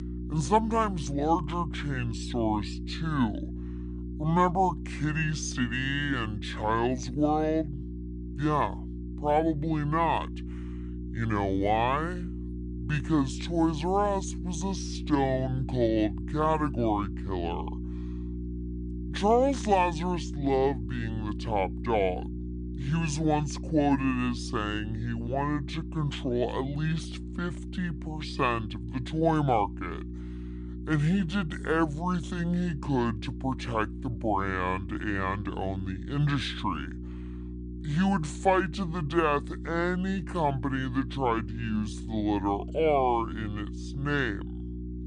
and sometimes larger chain stores too remember kitty city and child's world yeah probably not you know why because toys r us was a stone cold category killer charles lazarus loved being the top dog he was once quoted as saying he wanted to control at least 50% of the toy market, and he did everything he could to protect the brand and own the industry. He would fight to the death any company that tried to use the letter R in its name.